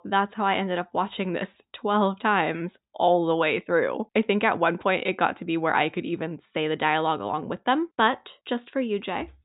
that's how I ended up watching this 12 times all the way through. I think at one point it got to be where I could even say the dialogue along with them. But just for you, Jay,